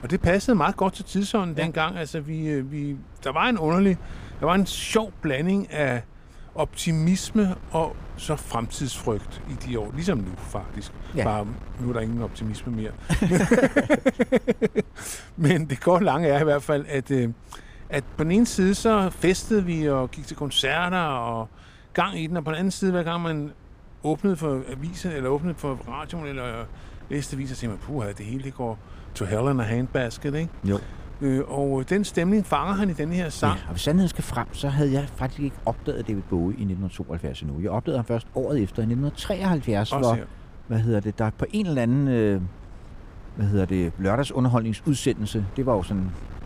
Og det passede meget godt til tidsånden ja. dengang. Altså, vi, vi, der var en underlig, der var en sjov blanding af optimisme og så fremtidsfrygt i de år. Ligesom nu, faktisk. Ja. Bare nu er der ingen optimisme mere. Men det går lange er i hvert fald, at... At på den ene side, så festede vi og gik til koncerter og gang i den, og på den anden side, hver gang man åbnede for avisen, eller åbnede for radioen, eller læste aviser, så tænkte man, puha, det hele det går to hell and a handbasket, ikke? Jo. Øh, og den stemning fanger han i denne her sang. Ja, og hvis sandheden skal frem, så havde jeg faktisk ikke opdaget David Bowie i 1972 nu Jeg opdagede ham først året efter, i 1973, hvor, hvad hedder det, der på en eller anden, øh, hvad hedder det, lørdagsunderholdningsudsendelse, det var jo sådan